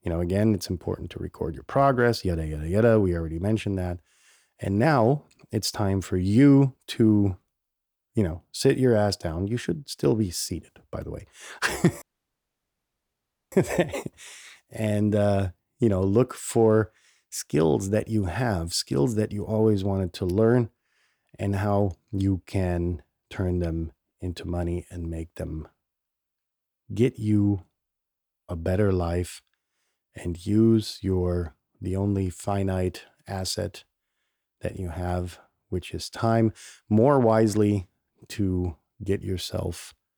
You know, again, it's important to record your progress, yada, yada, yada. We already mentioned that. And now it's time for you to, you know, sit your ass down. You should still be seated, by the way. and, uh, you know, look for skills that you have, skills that you always wanted to learn, and how you can turn them into money and make them get you a better life and use your the only finite asset that you have which is time more wisely to get yourself